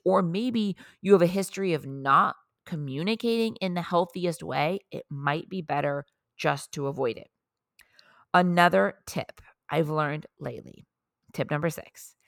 or maybe you have a history of not communicating in the healthiest way, it might be better just to avoid it another tip i've learned lately tip number six